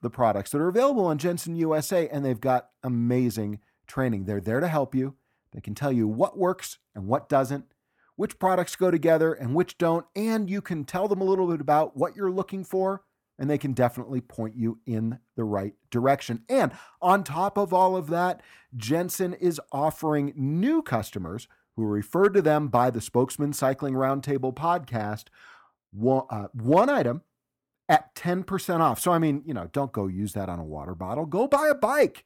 the products that are available on Jensen USA, and they've got amazing training. They're there to help you. They can tell you what works and what doesn't. Which products go together and which don't. And you can tell them a little bit about what you're looking for, and they can definitely point you in the right direction. And on top of all of that, Jensen is offering new customers who are referred to them by the Spokesman Cycling Roundtable Podcast one, uh, one item at 10% off. So I mean, you know, don't go use that on a water bottle. Go buy a bike.